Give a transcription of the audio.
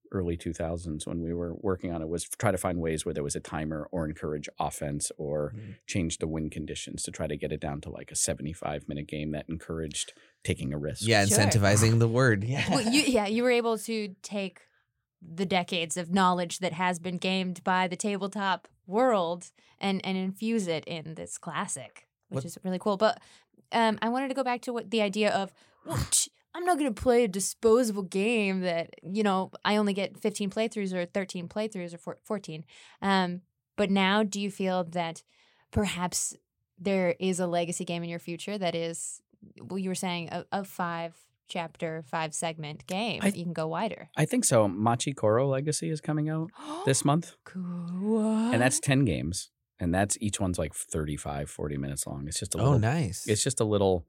early two thousands when we were working on it, was try to find ways where there was a timer, or encourage offense, or mm-hmm. change the win conditions to try to get it down to like a seventy five minute game that encouraged taking a risk. Yeah, sure. incentivizing the word. Yeah, well, you, yeah, you were able to take. The decades of knowledge that has been gamed by the tabletop world and and infuse it in this classic, which what? is really cool. But um, I wanted to go back to what the idea of, well, I'm not going to play a disposable game that you know I only get 15 playthroughs or 13 playthroughs or 14. Um, but now, do you feel that perhaps there is a legacy game in your future that is well, you were saying of, of five? Chapter five segment game. I, you can go wider. I think so. Machi Koro Legacy is coming out this month. Cool. And that's 10 games. And that's each one's like 35, 40 minutes long. It's just a little, oh, nice. it's just a little